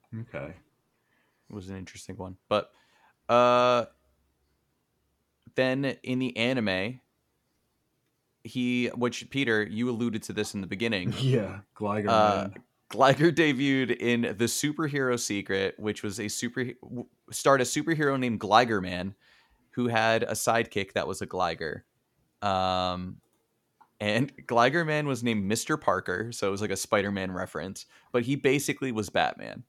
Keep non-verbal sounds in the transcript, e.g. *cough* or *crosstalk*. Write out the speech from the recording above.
walker okay it was an interesting one but uh then in the anime he which peter you alluded to this in the beginning *laughs* yeah Gligar. Uh, Gligar debuted in The Superhero Secret, which was a super start, a superhero named Gleigerman, man who had a sidekick that was a Gliger. Um and Gleigerman man was named Mr. Parker. So it was like a Spider-Man reference, but he basically was Batman,